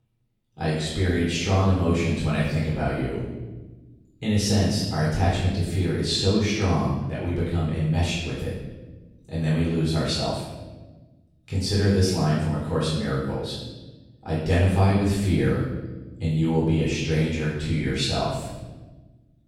I experience strong emotions when I think about you. In a sense, our attachment to fear is so strong that we become enmeshed with it and then we lose ourselves. Consider this line from A Course in Miracles. Identify with fear and you will be a stranger to yourself.